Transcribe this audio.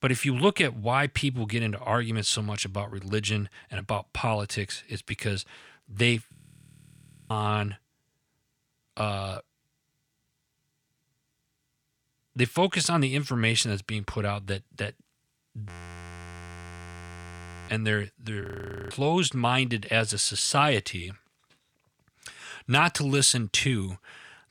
but if you look at why people get into arguments so much about religion and about politics, it's because they on uh, they focus on the information that's being put out that that that and they closed minded as a society. Not to listen to